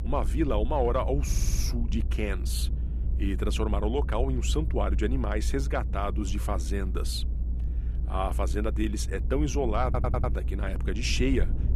uma vila a uma hora ao sul de Cairns. E transformaram o local em um santuário de animais resgatados de fazendas. A fazenda deles é tão isolada que, na época de cheia,